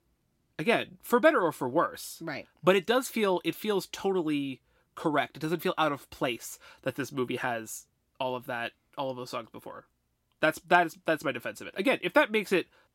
Again, for better or for worse. Right. But it does feel it feels totally correct. It doesn't feel out of place that this movie has all of that all of those songs before. That's that is that's my defense of it. Again, if that makes it